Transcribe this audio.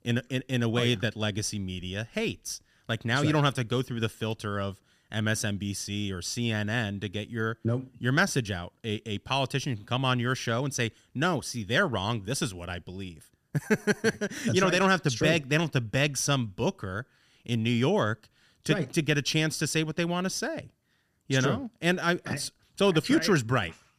in, in, in a way oh, yeah. that legacy media hates. Like now That's you right. don't have to go through the filter of MSNBC or CNN to get your nope. your message out. A, a politician can come on your show and say, no, see, they're wrong. This is what I believe. you know, right. they, don't beg, they don't have to beg. They don't have to beg some booker in New York to, right. to get a chance to say what they want to say. You it's know? True. And I so I, the future right. is bright.